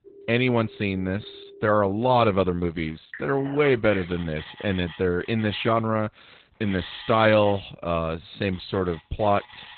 Anyone seen this? There are a lot of other movies that are way better than this, and that they're in this genre, in this style, uh, same sort of plot